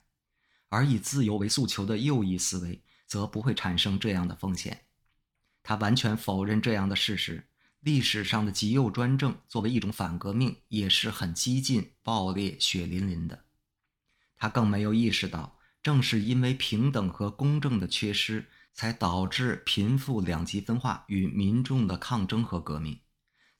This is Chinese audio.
，而以自由为诉求的右翼思维则不会产生这样的风险。他完全否认这样的事实：历史上的极右专政作为一种反革命，也是很激进、暴烈、血淋淋的。他更没有意识到。正是因为平等和公正的缺失，才导致贫富两极分化与民众的抗争和革命